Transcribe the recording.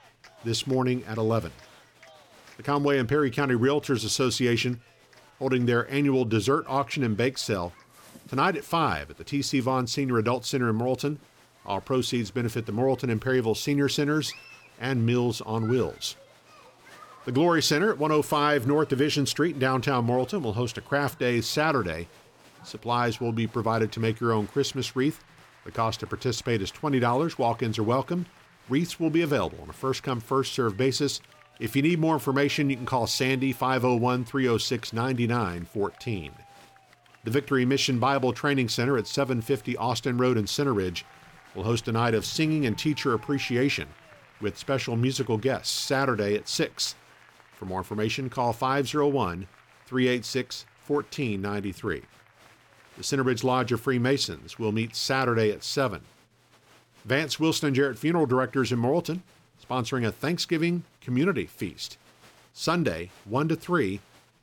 this morning at 11 the conway and perry county realtors association Holding their annual dessert auction and bake sale tonight at five at the T.C. Vaughn Senior Adult Center in Morrilton, all proceeds benefit the Morrilton and Perryville Senior Centers and Mills on Wheels. The Glory Center at 105 North Division Street in downtown Morrilton will host a craft day Saturday. Supplies will be provided to make your own Christmas wreath. The cost to participate is twenty dollars. Walk-ins are welcome. Wreaths will be available on a first-come, first-served basis. If you need more information, you can call Sandy 501-306-9914. The Victory Mission Bible Training Center at 750 Austin Road in Center Ridge will host a night of singing and teacher appreciation with special musical guests Saturday at six. For more information, call 501-386-1493. The Center Ridge Lodge of Freemasons will meet Saturday at seven. Vance Wilson and Jarrett Funeral Directors in Morrilton sponsoring a Thanksgiving community feast sunday 1 to 3